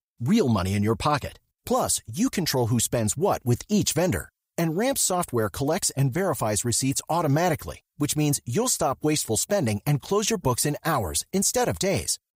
real money in your pocket plus you control who spends what with each vendor and ramps software collects and verifies receipts automatically which means you'll stop wasteful spending and close your books in hours instead of days